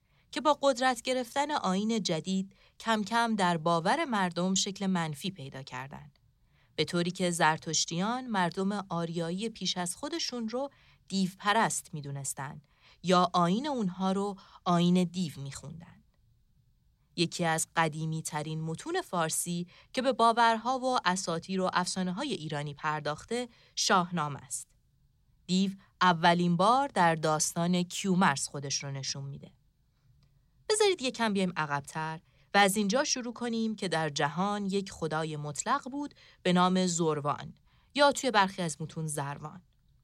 که با قدرت گرفتن آین جدید کم کم در باور مردم شکل منفی پیدا کردند. به طوری که زرتشتیان مردم آریایی پیش از خودشون رو دیو پرست می یا آین اونها رو آین دیو می خوندن. یکی از قدیمی ترین متون فارسی که به باورها و اساتیر و افسانه های ایرانی پرداخته شاهنام است. دیو اولین بار در داستان کیومرس خودش رو نشون میده. بذارید یک کم بیایم عقبتر و از اینجا شروع کنیم که در جهان یک خدای مطلق بود به نام زروان یا توی برخی از موتون زروان